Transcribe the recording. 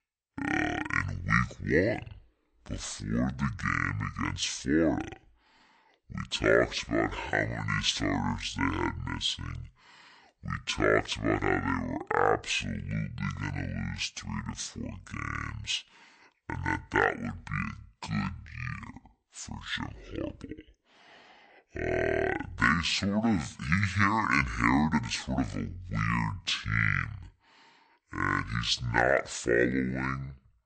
uh, in week one before the game against Florida. We talked about how many starters they had missing. We talked about how they were absolutely going to lose three to four games, and that that would be a good year for Jim Harbaugh. Uh, they sort of he inherited a sort of a weird team, and he's not following